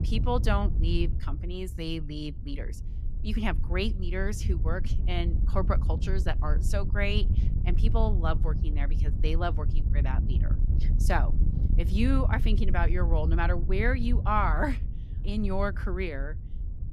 People don't leave companies, they leave leaders. You can have great leaders who work in corporate cultures that aren't so great, and people love working there because they love working for that leader. So, if you are thinking about your role, no matter where you are in your career,